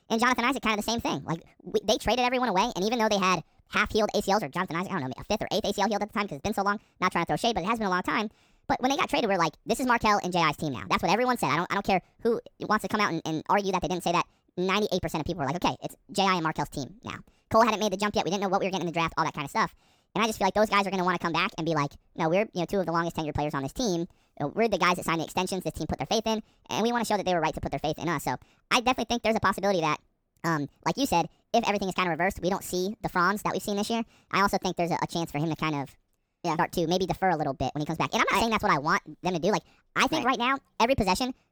and Jonathan Isaac kind of the same thing. like we, they traded everyone away and even though they had half healed ACLs or Jonathan Isaac, I don't know a fifth or eighth ACL healed at the time because it's been so long. Not trying to throw shade, but it has been a long time. But when they got traded, we we're like, this is Markel and J.I.'s team now. That's what everyone said. I don't I don't care who wants to come out and, and argue that they didn't say that. 98% of people were like, okay, it's J.I. and Markel's team now. Cole hadn't made the jump yet. We didn't know what we were getting in the draft, all that kind of stuff. And I just feel like those guys are going to want to come back and be like, no, we're, you know, two of the longest tenured players on this team we're the guys that signed the extensions this team put their faith in and we want to show that they were right to put their faith in us so i definitely think there's a possibility that um like you said if everything is kind of reversed we don't see the fronds that we've seen this year i also think there's a, a chance for him to kind of yeah start to maybe defer a little bit when he comes back and i'm not I, saying that's what i want them to do like i think right, right now every possession